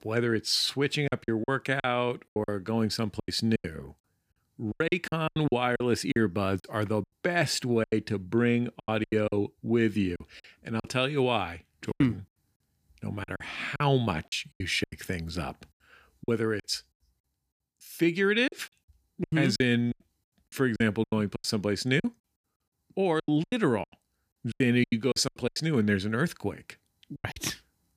whether it's switching up your workout or going someplace new, Raycon wireless earbuds are the best way to bring audio with you. And I'll tell you why, Jordan. Mm. No matter how much you shake things up, whether it's figurative, mm-hmm. as in, for example, going put someplace new, or literal, then you go someplace new and there's an earthquake, right?